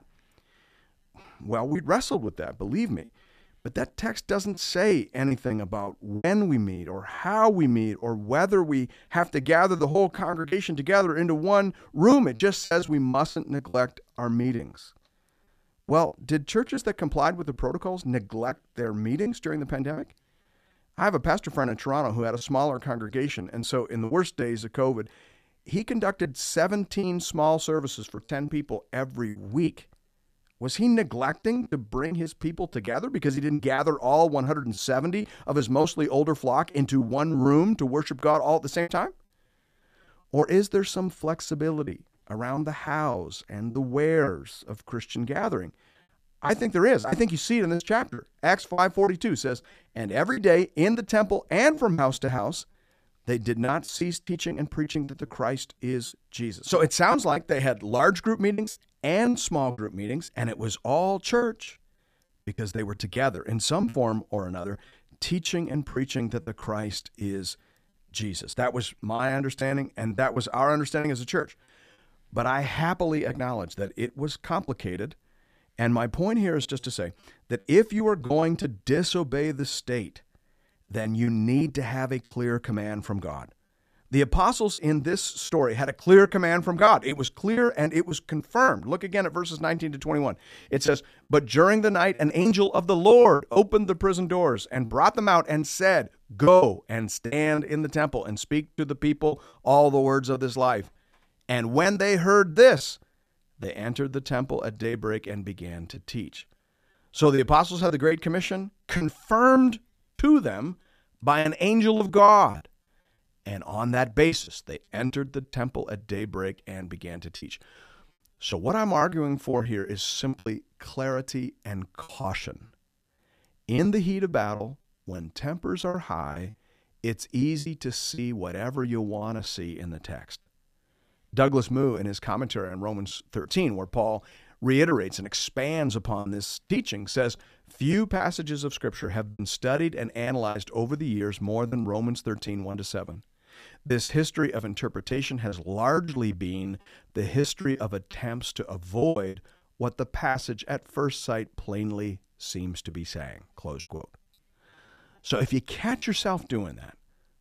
well we wrestled with that believe me but that text doesn't say anything about when we meet or how we meet or whether we have to gather the whole congregation together into one room it just says we mustn't neglect our meetings well did churches that complied with the protocols neglect their meetings during the pandemic i have a pastor friend in toronto who had a smaller congregation and so in the worst days of covid he conducted 17 small services for 10 people every week was he neglecting to bring his people together because he didn't gather all 170 of his mostly older flock into one room to worship god all at the same time or is there some flexibility around the hows and the wheres of christian gathering. i think there is i think you see it in this chapter acts 5.42 says and every day in the temple and from house to house they did not cease teaching and preaching that the christ is jesus so it sounds like they had large group meetings. And small group meetings, and it was all church because they were together in some form or another teaching and preaching that the Christ is Jesus. That was my understanding, and that was our understanding as a church. But I happily acknowledge that it was complicated. And my point here is just to say that if you are going to disobey the state, then you need to have a clear command from God. The apostles in this story had a clear command from God. It was clear and it was confirmed. Look again at verses 19 to 21. It says, But during the night, an angel of the Lord opened the prison doors and brought them out and said, Go and stand in the temple and speak to the people all the words of this life. And when they heard this, they entered the temple at daybreak and began to teach. So the apostles had the great commission confirmed to them by an angel of God. And on that basis, they entered the temple at daybreak and began to teach. So, what I'm arguing for here is simply clarity and caution. In the heat of battle, when tempers are high, it's easy to see whatever you want to see in the text. Douglas Moo, in his commentary on Romans 13, where Paul reiterates and expands upon this teaching, says Few passages of Scripture have been studied and analyzed over the years more than Romans 13, 1 7 this history of interpretation has largely been the history of attempts to avoid what the passage at first sight plainly seems to be saying. Closed quote. so if you catch yourself doing that